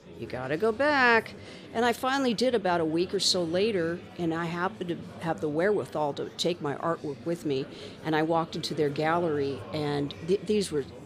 you got to go back and i finally did about a week or so later and i happened to have the wherewithal to take my artwork with me and i walked into their gallery and th- these were